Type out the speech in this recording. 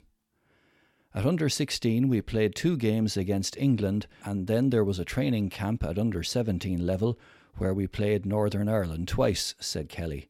At under 16, we played two games against England, and then there was a training camp at under 17 level where we played Northern Ireland twice, said Kelly,